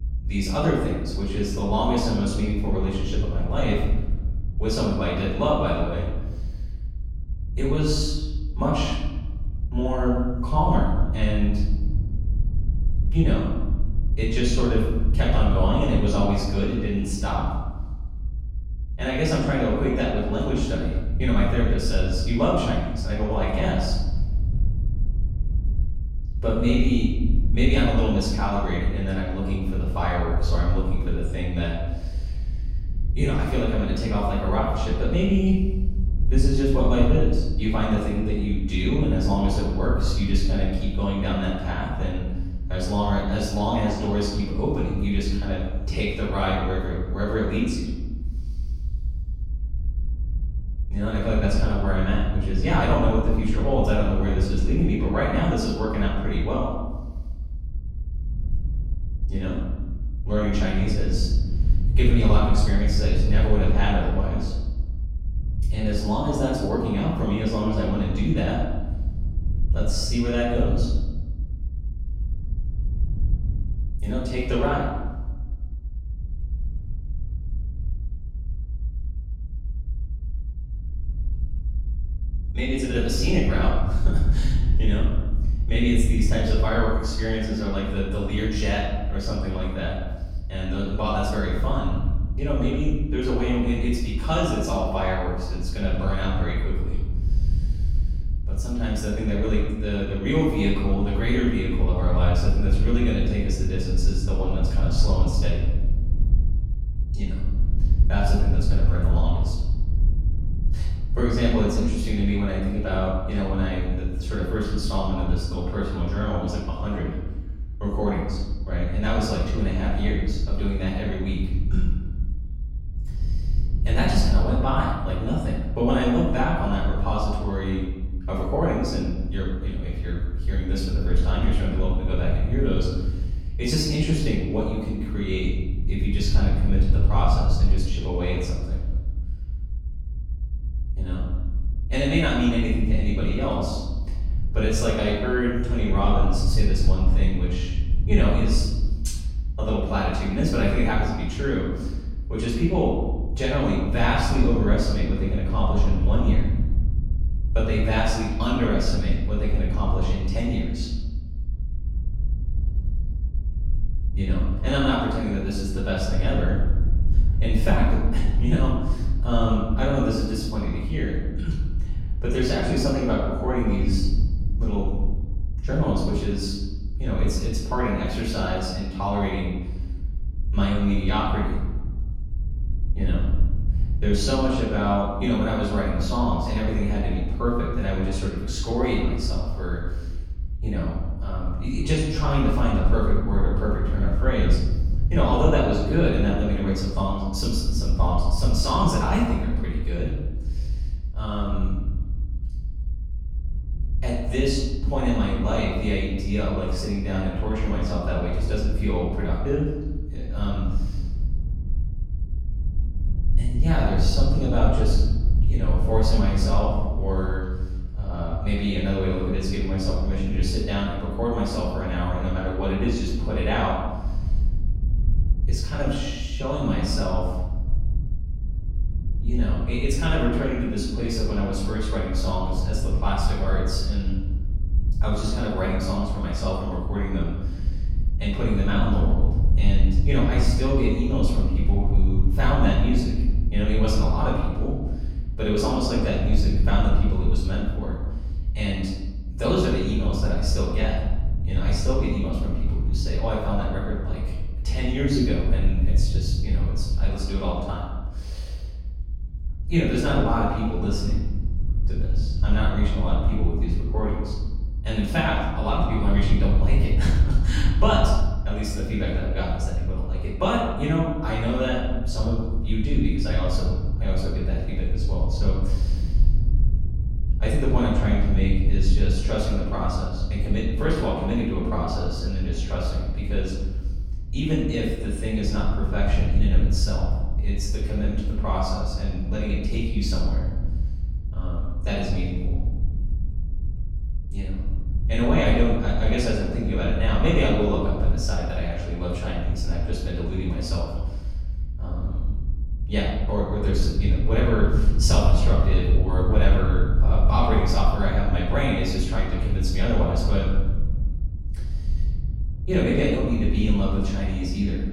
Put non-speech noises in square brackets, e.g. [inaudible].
these other things, which is the longest and most meaningful relationship of my life with someone who I did love, by the way. It was much more calmer and, you know, it just sort of kept on going and it was always good and didn't stop and i guess i'm trying to equate that with language study you know my therapist says you love chinese and i go well i guess but maybe maybe i'm a little miscalibrated and then i'm looking for the fireworks or i'm looking for the thing that you know i feel like i'm gonna take off like a rocket ship but maybe this is just what life is you find the thing that you do and as long as it works you just kind of keep going down that path and as long as, as, long as doors keep opening you just kind of take the ride wherever wherever it leads you you know, and I feel like that's kind of where I'm at, which is yeah, I don't know what the future holds. I don't know where this is leading me, but right now this is working out pretty well. You know, learning Chinese has given me a lot of experiences I just never would have had otherwise. And as long as that's working out for me, as long as I want to do that, let's see where that goes. You know, take the ride. Maybe it's a bit of a scenic route, [laughs] you know. Maybe it's these types of firework experiences are like the the Learjet or something like that, and the, the, while that's very fun, you know, maybe there's a way. It, it's because it's all fireworks, it's gonna burn out very quickly. But sometimes the thing that really the the real vehicle, the greater vehicle of our lives, the thing that's really gonna take us the distance is the one that's kind of slow and steady. You know, that's the thing that's gonna burn the longest. For example, it's interesting to me when I think about, you know, when I the sort of first installment of this little personal journal was like 100 recordings, right? And that was like two and a half years of doing that every week. [clears throat] and that just kind of went by like nothing. But when I look back on that repository of recordings, and you're, you know, if you're hearing this for the first time, you're certainly welcome to go back and hear those. It's just interesting what you can create if you just kind of commit to the process and just chip away at something you know and it may not mean anything to anybody else but it's like i heard tony robbins say this one thing which you know is a little platitudinous but i think it happens to be true which is people generally vastly overestimate what they can accomplish in one year but they vastly underestimate what they can accomplish in 10 years you know and i'm not pretending that this is the best thing ever in fact, you know, um, I don't know. if This is disappointing to hear, but there's actually something about recording these little journals, which is, you know, it's it's part of an exercise in tolerating my own mediocrity. You know, there's so much about you know when I was writing songs and everything had to be perfect, and I would just sort of excoriate myself for, you know, um, just trying to find the perfect word or perfect turn of phrase. You know, although that was good, and that led me to write some songs, some some thongs, some songs that I think are pretty good. Um, at this point in my life, the idea of like sitting down and torturing myself that way just doesn't feel productive. Um, and yeah, there's something about just you know forcing myself, or uh, maybe another way to look at it is giving myself permission to just sit down and record myself for an hour, and no matter what it is, just put it out. It's kind of showing myself, you know, it's kind of returning to this place of when I was first writing songs as the plastic arts. And I was just kind of writing songs for myself and recording them and putting them out in the world. And, you know, I still get emails from people who found that music. You know, it wasn't a lot of people, but it was almost like that music found the people it was meant for. And those are the emails that I still get. You know, I still get emails from people who say, oh, I found that record like, 10 years ago and it's just you know it's I listen to it all the time. You know there's not a lot of people listening to this. I'm not reaching a lot of people with these recordings. And in fact, a lot of the people I'm reaching don't like it. [laughs] but at least the feedback that I've gotten is that people don't like it. But, you know, I know that some of you do because I also I also get that feedback as well. So I think the point I'm trying to make is just trusting the process and commit first of all committing to a process and then just trusting it because even if the thing is not perfection in and of itself, it's the commitment to the process and letting it take you somewhere um, that is meaningful. You know, in a way, I don't. I, I guess as I'm thinking about it now, maybe I will look up and decide that I actually love Chinese and I've just been deluding myself. Um, yeah, or or there's you know whatever self-destructive or whatever uh, operating software I have in my brain is just trying to convince me otherwise, but you know maybe i don't need to be in love with chinese either